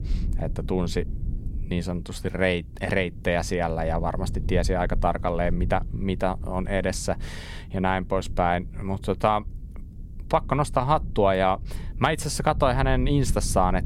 tunsi, niin sanotusti reit, reittejä siellä ja varmasti tiesi aika tarkalleen, mitä, mitä on edessä ja näin poispäin. Mutta tota, pakko nostaa hattua ja mä itse asiassa katsoin hänen instassaan,